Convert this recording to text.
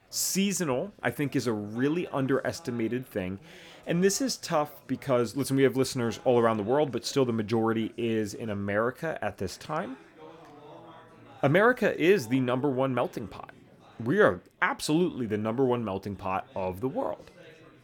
Seasonal, I think, is a really underestimated thing. And this is tough because, listen, we have listeners all around the world, but still the majority is in America at this time. America is the number one melting pot. We are absolutely the number one melting pot of the world.